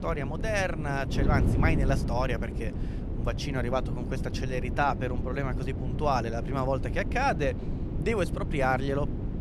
moderna, cioè, anzi, mai nella storia, perché un vaccino è arrivato con questa celerità per un problema così puntuale la prima volta che accade. Devo espropriarglielo